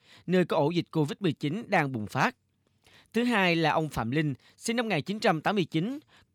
nơi có ổ dịch Covid-19 đang bùng phát. Thứ hai là ông Phạm Linh, sinh năm 1989,